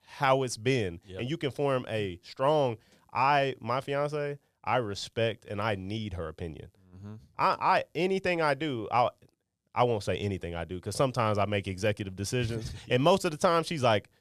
how it's been. Yep. And you can form a strong. I my fiance, I respect and I need her opinion. Mm-hmm. I, I anything I do, I'll. I won't say anything I do cuz sometimes I make executive decisions and most of the time she's like,